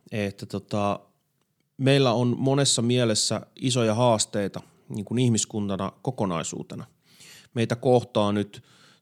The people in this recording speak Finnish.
tota, meillä on monessa mielessä isoja haasteita niin kuin ihmiskuntana kokonaisuutena. Meitä kohtaa nyt